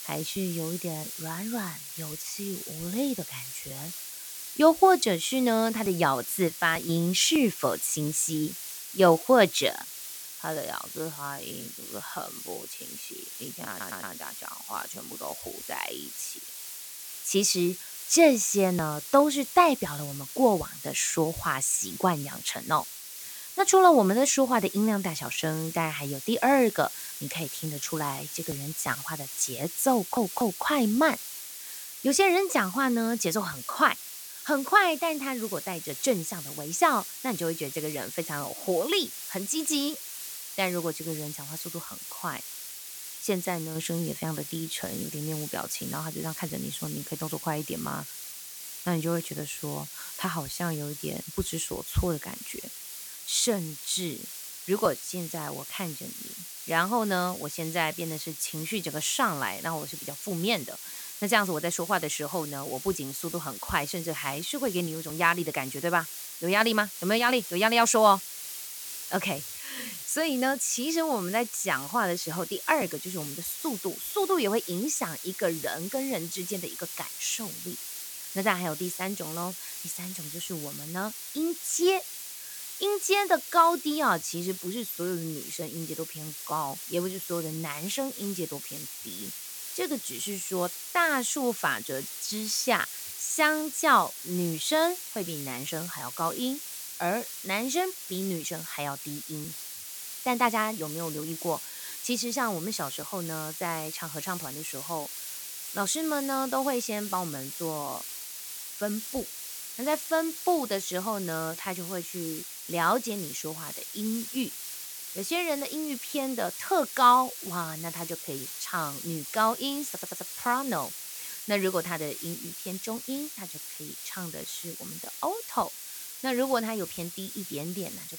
还是有一点软软、有气无力的感觉，又或者是呢，他的咬字发音是否清晰？又或者他的咬字发音就是很不清晰，你听人家讲话全部都糊在一起。其实这些呢，都是代表了我们过往的说话习惯养成哦。那除了我们的说话的音量大小声，当然还有第二个，你可以听得出来，这个人讲话的节奏快慢。有些人讲话呢，节奏很快，很快，但他如果带着正向的微笑，那你就会觉得这个人非常有活力，很积极。但如果这个人讲话速度很快，现在呢，声音也非常的低沉，有点面无表情，然后他就这样看着你说：“你可以动作快一点吗？”那你就会觉得说，他好像有一点不知所措的感觉。甚至如果现在我看着你，然后呢，我现在变得是情绪整个上来，那我是比较负面的。那这样子我在说话的时候呢，我不仅速度很快，甚至还是会给你有一种压力的感觉，对吧？有压力吗？有没有压力？有压力要说哦。OK，所以呢，其实我们在讲话的时候，第二个就是我们的速度，速度也会影响一个人跟人之间的一个感受力。那再还有第三种喽，第三种就是我们呢音阶。音阶的高低啊，其实不是所有的女生音阶都偏高，也不是所有的男声音阶都偏低。这个只是说，大数法则之下，相较女生会比男生还要高音，而男生比女生还要低音。但大家有没有留意过？其实像我们小时候呢，在唱合唱团的时候，老师们呢都会先帮我们做分布。那在分布的时候呢，他就会去了解你说话的音域。有些人的音域偏的特高，哇，那他就可以唱女高音 （soprano）。那如果他的音域偏中音，他就可以唱的是我们的 a u t o 那如果他有偏低一点点那就